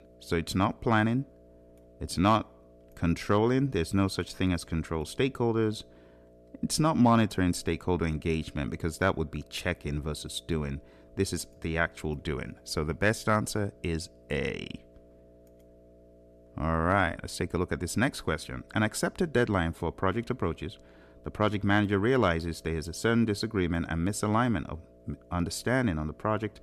So it's not planning, it's not controlling. There's no such thing as control stakeholders. It's not monitoring stakeholder engagement because that would be checking versus doing. This is the actual doing. So the best answer is A alright let's take a look at this next question an accepted deadline for project approaches the project manager realizes there is a certain disagreement and misalignment of understanding on the project